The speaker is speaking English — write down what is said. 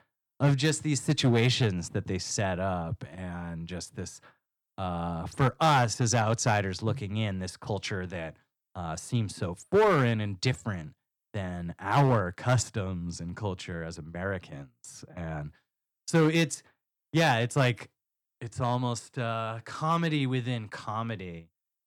of just these situations that they set up and just this uh for us as outsiders looking in this culture that uh seems so foreign and different than our customs and culture as Americans and so it's yeah it's like it's almost uh, comedy within comedy,